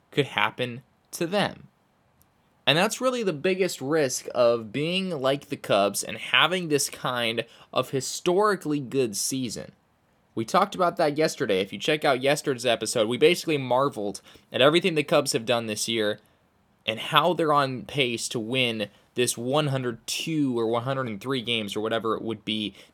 could happen to them. And that's really the biggest risk of being like the Cubs and having this kind of historically good season. We talked about that yesterday. If you check out yesterday's episode, we basically marveled at everything the Cubs have done this year and how they're on pace to win this 102 or 103 games or whatever it would be